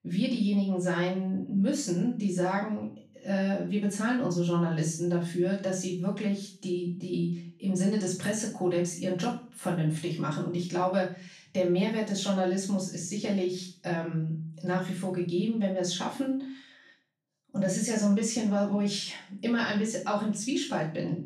wir diejenigen sein müssen, die sagen, äh, wir bezahlen unsere Journalisten dafür, dass sie wirklich die, die im Sinne des Pressekodex ihren Job vernünftig machen. Und ich glaube, der Mehrwert des Journalismus ist sicherlich ähm, nach wie vor gegeben, wenn wir es schaffen. Und das ist ja so ein bisschen, wo ich immer ein bisschen auch im Zwiespalt bin.